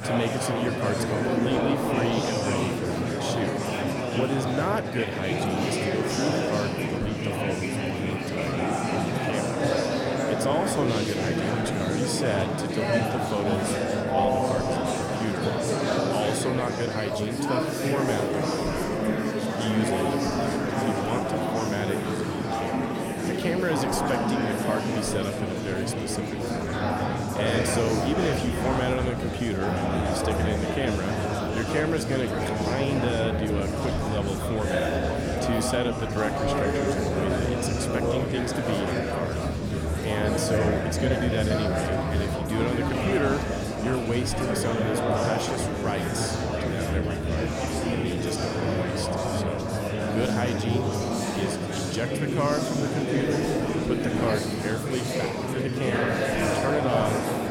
to make it so that your card's completely free and ready for that next shoot. What is not good hygiene is to go through the card and delete the photos one at a time in your camera. It's also not good hygiene, which you already said, to delete the photos while the card is in the computer. Also, not good hygiene to format the card using the computer. You want to format it using your camera. Your camera is expecting the card to be set up in a very specific format. And so even if you format it on the computer and then you stick it in the camera, your camera is going to kind of do a quick level format to set up the directory structures in the way that it's expecting things to be on the card. And so it's going to do that anyway. and if you do it on the computer, you're wasting some of those precious rights. To that memory card and that you just don't want to waste. So good hygiene is eject the card from the computer, put the card carefully back into the camera, turn it on,